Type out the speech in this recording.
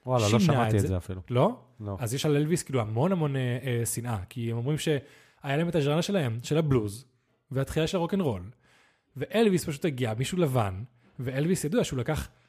לא שמעתי את זה אפילו. לא? לא. No. אז יש על אלוויס כאילו המון המון uh, uh, שנאה, כי הם אומרים שהיה להם את הזרנה שלהם, של הבלוז, והתחילה של הרוק אנד רול, ואלוויס פשוט הגיע, מישהו לבן, ואלוויס ידוע שהוא לקח...